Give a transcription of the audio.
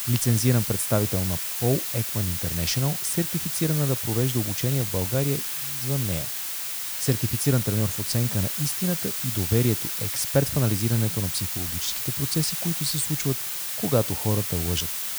Лицензиран представител на Пол Екман International сертифицирана да провежда обучение в България и извън нея. Сертифициран тренер в оценка на истината и доверието, експерт в анализирането на психологическите процеси, които се случват, когато хората лъжат.